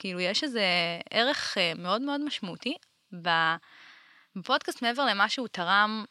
כאילו יש איזה ערך מאוד מאוד משמעותי בפודקאסט מעבר למה שהוא תרם